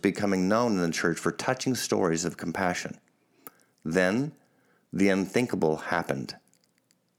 becoming known in the church for touching stories of compassion. Then, the unthinkable happened.